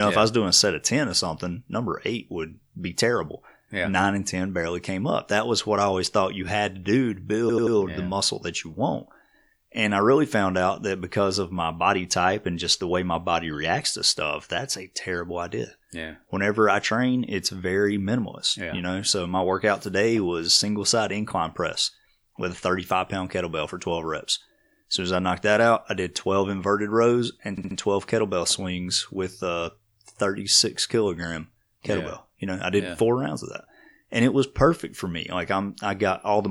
yeah. if I was doing a set of 10 or something, number eight would be terrible. Yeah. Nine and 10 barely came up. That was what I always thought you had to do to build yeah. the muscle that you want. And I really found out that because of my body type and just the way my body reacts to stuff, that's a terrible idea. Yeah. Whenever I train, it's very minimalist. Yeah. You know, so my workout today was single side incline press. With a 35-pound kettlebell for 12 reps. As soon as I knocked that out, I did 12 inverted rows and 12 kettlebell swings with a 36 kilogram kettlebell. Yeah. You know, I did yeah. four rounds of that. And it was perfect for me. Like I'm I got all the